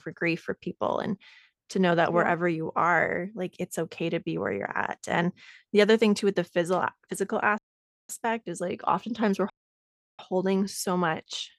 for grief for people and to know that yeah. wherever you are like it's okay to be where you're at and the other thing too with the physical physical aspect is like oftentimes we're holding so much